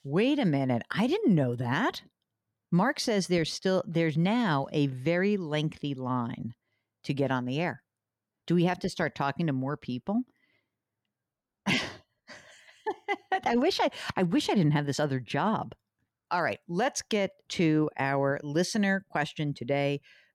wait a minute i didn't know that mark says there's still there's now a very lengthy line to get on the air do we have to start talking to more people i wish i i wish i didn't have this other job all right let's get to our listener question today